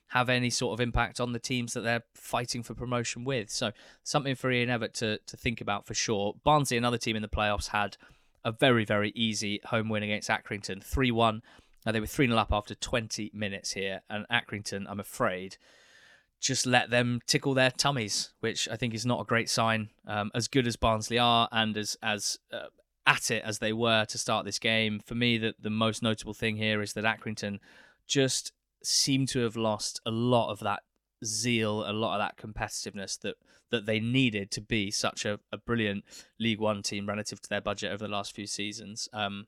Have any sort of impact on the teams that they're fighting for promotion with. So, something for Ian Everett to, to think about for sure. Barnsley, another team in the playoffs, had a very, very easy home win against Accrington, 3 1. They were 3 0 up after 20 minutes here, and Accrington, I'm afraid, just let them tickle their tummies, which I think is not a great sign. Um, as good as Barnsley are and as, as uh, at it as they were to start this game, for me, the, the most notable thing here is that Accrington just seem to have lost a lot of that zeal a lot of that competitiveness that that they needed to be such a, a brilliant League one team relative to their budget over the last few seasons um